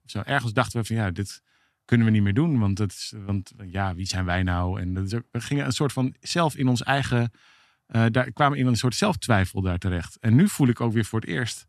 Zo, ergens dachten we van ja, dit kunnen we niet meer doen. Want, dat is, want ja, wie zijn wij nou? En is, we gingen een soort van zelf in ons eigen. Uh, daar kwamen in een soort zelf twijfel daar terecht. En nu voel ik ook weer voor het eerst.